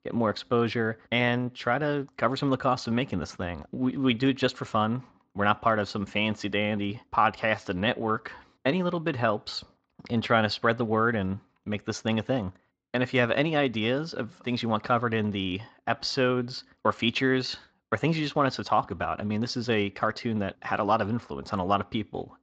get more exposure, and try to cover some of the costs of making this thing. We, we do it just for fun. We're not part of some fancy dandy podcast and network. Any little bit helps in trying to spread the word and make this thing a thing. And if you have any ideas of things you want covered in the episodes or features, or things you just wanted to talk about. i mean, this is a cartoon that had a lot of influence on a lot of people,